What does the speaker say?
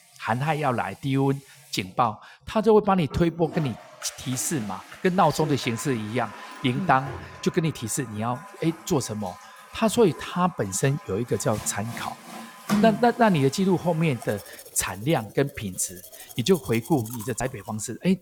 寒害要来低温警报，他就会帮你推波跟你提示嘛，跟闹钟的形式一样，嗯、铃铛就跟你提示你要哎做什么。它所以它本身有一个叫参考，嗯、那那那你的记录后面的产量跟品质，你就回顾你的栽培方式，哎